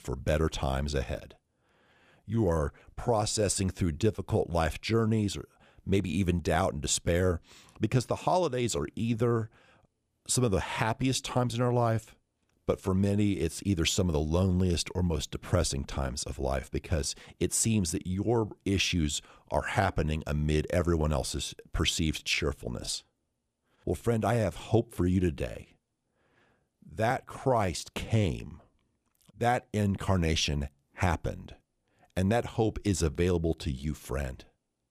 for better times ahead you are processing through difficult life journeys or Maybe even doubt and despair, because the holidays are either some of the happiest times in our life, but for many, it's either some of the loneliest or most depressing times of life because it seems that your issues are happening amid everyone else's perceived cheerfulness. Well, friend, I have hope for you today. That Christ came, that incarnation happened, and that hope is available to you, friend.